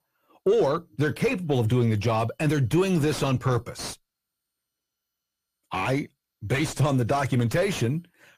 or they're capable of doing the job and they're doing this on purpose. I, based on the documentation